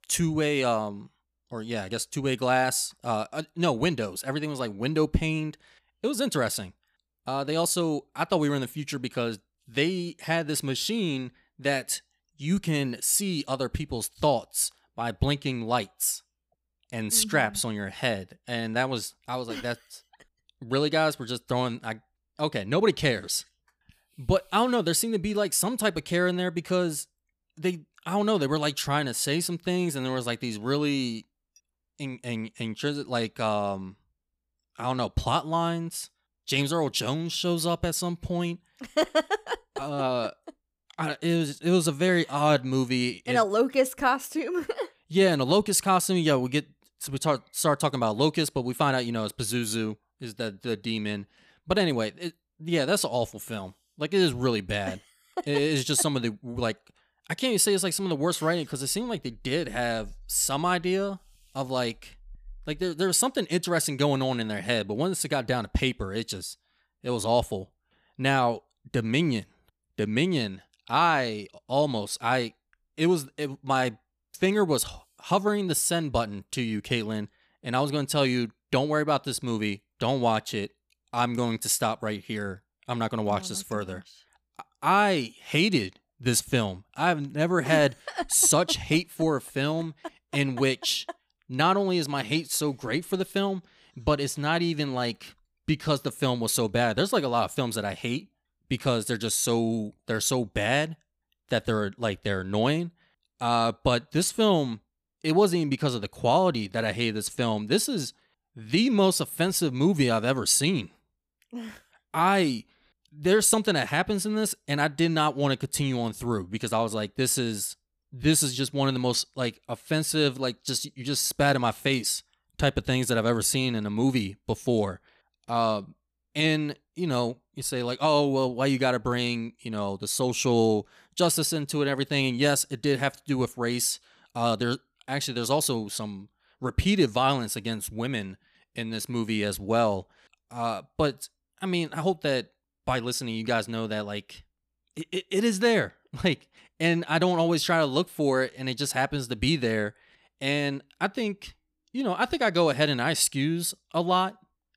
two way. Um, or yeah, I guess two way glass. Uh, no windows. Everything was like window paned It was interesting. Uh, they also i thought we were in the future because they had this machine that you can see other people's thoughts by blinking lights and mm-hmm. straps on your head and that was i was like that's really guys we're just throwing i okay nobody cares but i don't know there seemed to be like some type of care in there because they i don't know they were like trying to say some things and there was like these really intrinsic in, like um i don't know plot lines James Earl Jones shows up at some point. uh, I, it was it was a very odd movie in it, a locust costume. yeah, in a locust costume. Yeah, we get so we start talk, start talking about locust, but we find out you know it's Pazuzu is the, the demon, but anyway, it, yeah, that's an awful film. Like it is really bad. it, it's just some of the like I can't even say it's like some of the worst writing because it seemed like they did have some idea of like. Like, there there was something interesting going on in their head, but once it got down to paper, it just, it was awful. Now, Dominion, Dominion, I almost, I, it was, my finger was hovering the send button to you, Caitlin, and I was going to tell you, don't worry about this movie. Don't watch it. I'm going to stop right here. I'm not going to watch this further. I hated this film. I've never had such hate for a film in which. Not only is my hate so great for the film, but it's not even like because the film was so bad. There's like a lot of films that I hate because they're just so they're so bad that they're like they're annoying. Uh but this film, it wasn't even because of the quality that I hate this film. This is the most offensive movie I've ever seen. I there's something that happens in this and I did not want to continue on through because I was like this is this is just one of the most like offensive like just you just spat in my face type of things that i've ever seen in a movie before uh and you know you say like oh well why you gotta bring you know the social justice into it and everything and yes it did have to do with race uh there's actually there's also some repeated violence against women in this movie as well uh but i mean i hope that by listening you guys know that like it, it is there like, and I don't always try to look for it, and it just happens to be there. And I think, you know, I think I go ahead and I excuse a lot.